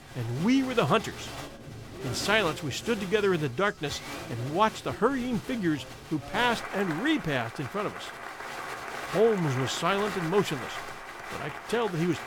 and we were the hunters. In silence, we stood together in the darkness and watched the hurrying figures who passed and repassed in front of us. Holmes was silent and motionless, but I could tell that he was